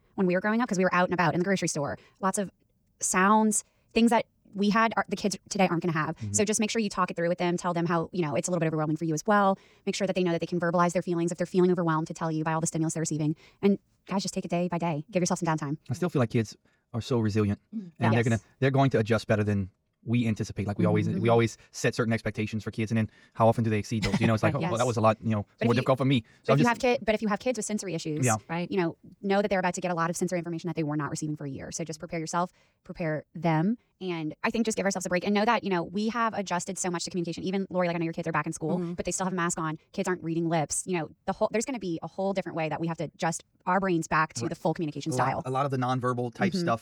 when we were growing up because we were out and about in the grocery store lots of sounds things that we had are the kids today aren't going to have mm-hmm. so just make sure you talk it through with them tell them how you know it's a little bit overwhelming for you as well make sure that they know that they can verbalize their feelings if they're feeling overwhelmed to tell you by all the stimulus they're receiving and guys just take it day by day give yourself some downtime i still feel like kids are so resilient mm-hmm. and yeah. they're yes. going to they're going to adjust better than we anticipate like we always mm-hmm. we always set certain expectations for kids, and then how often do they exceed those? You know, it's right. like oh yes. well, that was a lot. You know, but more you, difficult for me. So if just, you have kid, but if you have kids with sensory issues, yeah, right. You know, know that they're about to get a lot of sensory information that they were not receiving for a year. So just prepare yourself, prepare them. And I think just give ourselves a break and know that, you know, we have adjusted so much to communication. Even Lori, like I know your kids are back in school mm-hmm. but they still have a mask on, kids aren't reading lips, you know, the whole there's gonna be a whole different way that we have to adjust our brains back to right. the full communication a style. Lot, a lot of the nonverbal type mm-hmm. stuff,